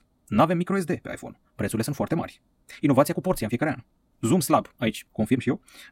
N-avem microSD pe iPhone. Prețurile sunt foarte mari. Inovația cu porția în fiecare an. Zoom slab, aici confirm și eu. Uh,